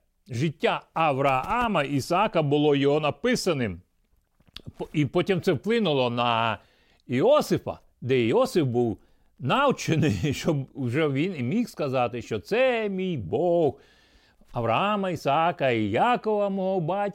життя Авраама, Ісаака було його написаним, і потім це вплинуло на Іосифа, де Іосиф був навчений, щоб вже він і міг сказати, що це мій Бог Авраама, Ісаака і Якова, мого